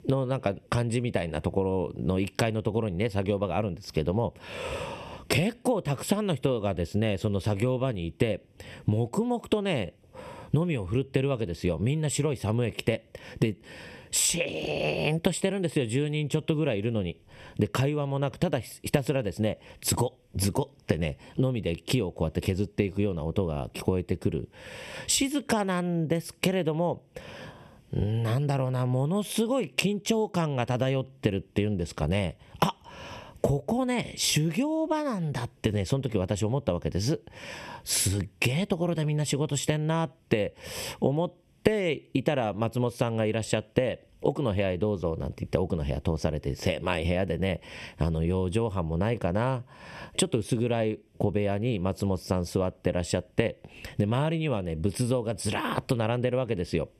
のなんか感じみたいなところの1階のところにね作業場があるんですけども結構たくさんの人がですねその作業場にいて黙々とねのみを振るってるわけですよみんな白い寒い着てでシーンとしてるんですよ10人ちょっとぐらいいるのにで会話もなくただひたすらですねズコッズコッてねのみで木をこうやって削っていくような音が聞こえてくる。静かなんですけれどもなんだろうなものすごい緊張感が漂ってるっていうんですかねあここね修行場なんだってねその時私思ったわけですすっげえところでみんな仕事してんなって思っていたら松本さんがいらっしゃって「奥の部屋へどうぞ」なんて言って奥の部屋通されて狭い部屋でねあの養生班もないかなちょっと薄暗い小部屋に松本さん座ってらっしゃってで周りにはね仏像がずらーっと並んでるわけですよ。